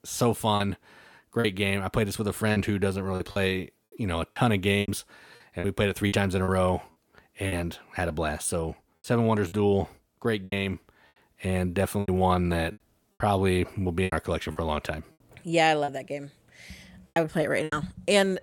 so fun, great game. I played this with a friend who doesn't really play, you know, a ton of games, and we played it three times in a row and had a blast. So Seven Wonders Duel, great game, and definitely one that probably will be in our collection for a long time. Yeah, I love that game. I would play it right now. And